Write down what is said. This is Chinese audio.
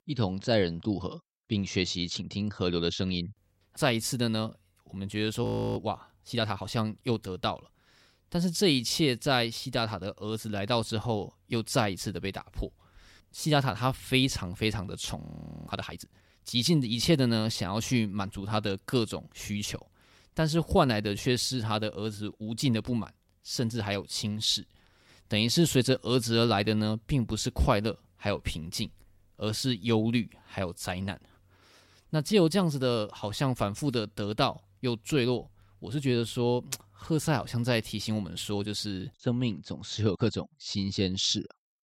一同载人渡河。并学习倾听河流的声音。再一次的呢，我们觉得说，哇，西达塔好像又得到了。但是这一切在西达塔的儿子来到之后，又再一次的被打破。西达塔他非常非常的宠他的孩子，极尽一切的呢，想要去满足他的各种需求。但是换来的却是他的儿子无尽的不满，甚至还有轻视。等于是随着儿子而来的呢，并不是快乐还有平静，而是忧虑还有灾难。那既有这样子的，好像反复的得到又坠落，我是觉得说，赫塞好像在提醒我们说，就是生命总是有各种新鲜事、啊